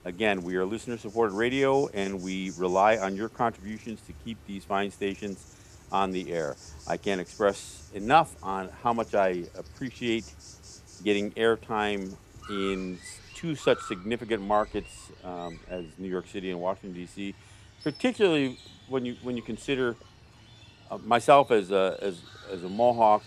Again, we are listener supported radio and we rely on your contributions to keep these fine stations on the air. I can't express enough on how much I appreciate getting airtime in two such significant markets um, as New York City and Washington, DC, particularly when you when you consider uh, myself as a as as a